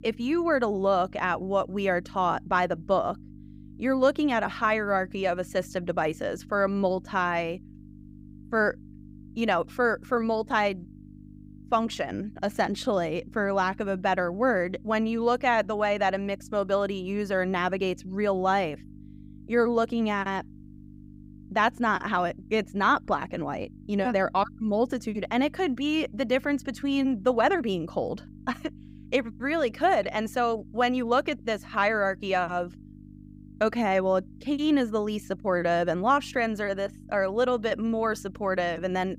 if you were to look at what we are taught by the book you're looking at a hierarchy of assistive devices for a multi for you know for for multi-function essentially for lack of a better word when you look at the way that a mixed mobility user navigates real life you're looking at that's not how it. It's not black and white, you know. Yeah. There are multitude, and it could be the difference between the weather being cold. it really could. And so when you look at this hierarchy of, okay, well, cane is the least supportive, and lost strands are this are a little bit more supportive, and then